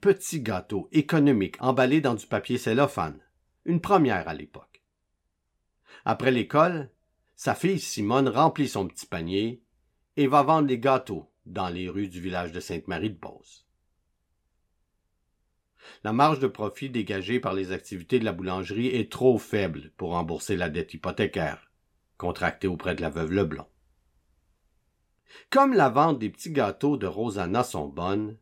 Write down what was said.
petits gâteaux économiques, emballés dans du papier cellophane. Une première à l'époque. Après l'école, sa fille Simone remplit son petit panier et va vendre les gâteaux dans les rues du village de Sainte-Marie-de-Bosse. La marge de profit dégagée par les activités de la boulangerie est trop faible pour rembourser la dette hypothécaire contractée auprès de la veuve Leblanc. Comme la vente des petits gâteaux de Rosanna sont bonnes,